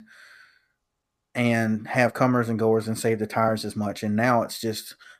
and have comers and goers and save the tires as much and now it's just